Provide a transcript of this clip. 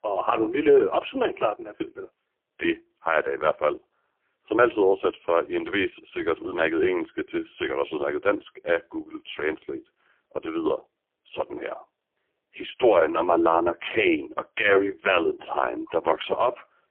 og har du en lille opsummering klar den her film, Peter? Det har jeg da i hvert fald som altid oversat fra INDV's sikkert udmærket engelske til sikkert også udmærket dansk af Google Translate. Og det lyder sådan her. Historien om Alana Kane og Gary Valentine, der vokser op,